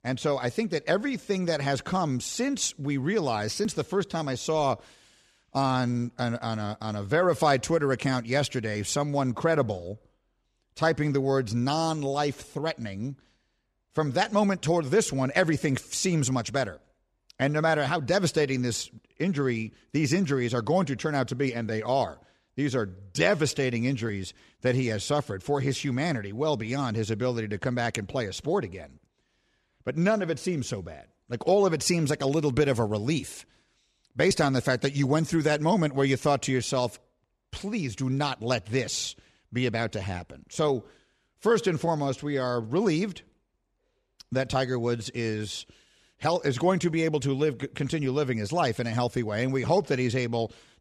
And so I think that everything that has come since we realized, since the first time I saw on, on, on, a, on a verified Twitter account yesterday, someone credible typing the words non life threatening, from that moment toward this one, everything seems much better. And no matter how devastating this injury, these injuries are going to turn out to be, and they are, these are devastating injuries that he has suffered for his humanity, well beyond his ability to come back and play a sport again but none of it seems so bad like all of it seems like a little bit of a relief based on the fact that you went through that moment where you thought to yourself please do not let this be about to happen so first and foremost we are relieved that tiger woods is hel- is going to be able to live, continue living his life in a healthy way and we hope that he's able